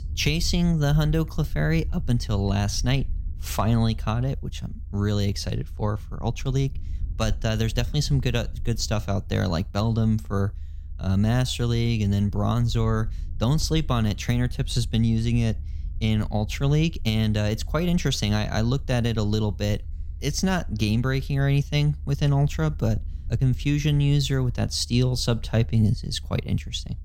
chasing the Hundo Clefairy up until last night. Finally caught it, which I'm really excited for for Ultra League. But uh, there's definitely some good uh, good stuff out there like Beldum for uh, Master League, and then Bronzor. Don't sleep on it. Trainer Tips has been using it in Ultra League, and uh, it's quite interesting. I, I looked at it a little bit. It's not game breaking or anything within Ultra, but a confusion user with that steel subtyping is, is quite interesting